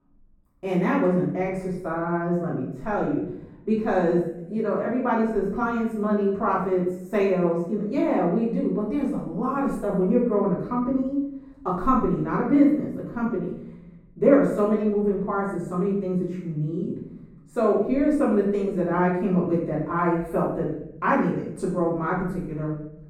And that was an exercise, let me tell you, because you know everybody says clients, money, profits, sales. You know, yeah, we do, but there's a lot of stuff when you're growing a company, a company, not a business, a company. There are so many moving parts and so many things that you need. So here are some of the things that I came up with that I felt that. I need it to grow my particular